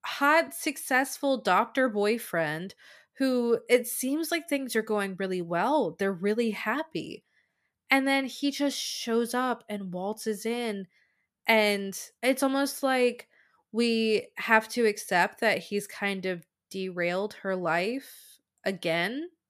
hot, successful doctor boyfriend, who it seems like things are going really well. They're really happy. And then he just shows up and waltzes in and it's almost like we have to accept that he's kind of derailed her life again